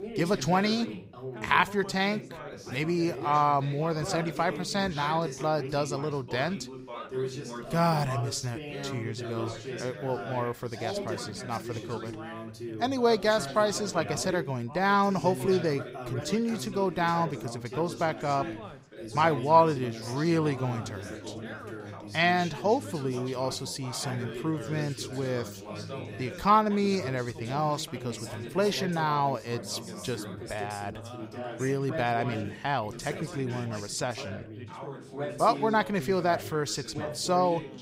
Give a 20, half your tank, maybe uh, more than 75%. Now it uh, does a little dent. God, I missed that two years ago. Well, more for the gas prices, not for the COVID. Anyway, gas prices, like I said, are going down. Hopefully they continue to go down because if it goes back up, my wallet is really going to hurt. And hopefully, we also see some improvements with the economy and everything else because with inflation now, it's just bad. Really bad. I mean, hell, technically, we're in a recession, but we're not going to feel that for six months. So,